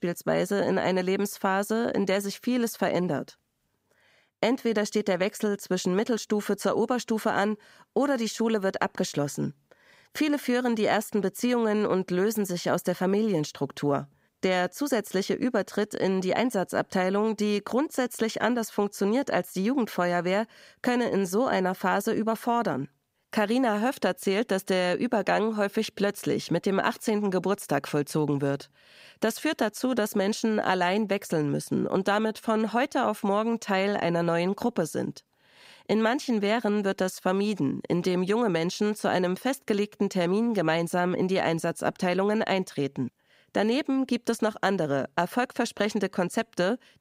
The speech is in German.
in eine Lebensphase, in der sich vieles verändert. Entweder steht der Wechsel zwischen Mittelstufe zur Oberstufe an oder die Schule wird abgeschlossen. Viele führen die ersten Beziehungen und lösen sich aus der Familienstruktur. Der zusätzliche Übertritt in die Einsatzabteilung, die grundsätzlich anders funktioniert als die Jugendfeuerwehr, könne in so einer Phase überfordern. Karina Höft erzählt, dass der Übergang häufig plötzlich mit dem 18. Geburtstag vollzogen wird. Das führt dazu, dass Menschen allein wechseln müssen und damit von heute auf morgen Teil einer neuen Gruppe sind. In manchen Wehren wird das vermieden, indem junge Menschen zu einem festgelegten Termin gemeinsam in die Einsatzabteilungen eintreten. Daneben gibt es noch andere, erfolgversprechende Konzepte,